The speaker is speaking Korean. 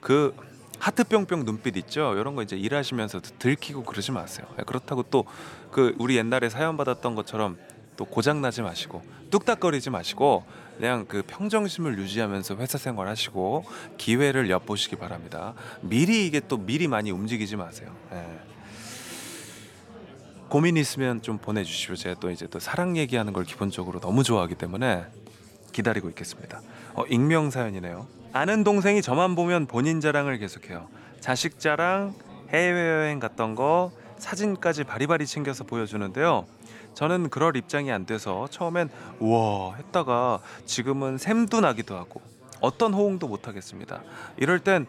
그 하트뿅뿅 눈빛 있죠? 이런 거 이제 일하시면서 들키고 그러지 마세요. 그렇다고 또그 우리 옛날에 사연 받았던 것처럼 또 고장 나지 마시고 뚝딱거리지 마시고 그냥 그 평정심을 유지하면서 회사 생활 하시고 기회를 엿보시기 바랍니다. 미리 이게 또 미리 많이 움직이지 마세요. 예. 고민 있으면 좀 보내 주십시오. 제가 또 이제 또 사랑 얘기하는 걸 기본적으로 너무 좋아하기 때문에 기다리고 있겠습니다. 어, 익명 사연이네요. 아는 동생이 저만 보면 본인 자랑을 계속해요. 자식 자랑, 해외여행 갔던 거, 사진까지 바리바리 챙겨서 보여주는데요. 저는 그럴 입장이 안 돼서 처음엔 우와, 했다가 지금은 샘도 나기도 하고, 어떤 호응도 못하겠습니다. 이럴 땐